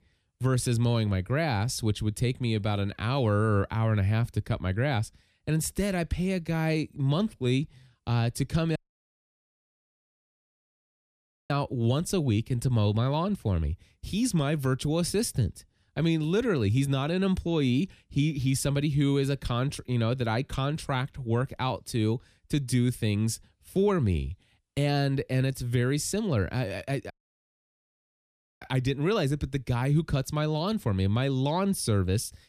versus mowing my grass which would take me about an hour or hour and a half to cut my grass and instead i pay a guy monthly uh, to come out once a week and to mow my lawn for me he's my virtual assistant I mean, literally, he's not an employee. He he's somebody who is a contract, you know that I contract work out to to do things for me, and and it's very similar. I, I I didn't realize it, but the guy who cuts my lawn for me, my lawn service,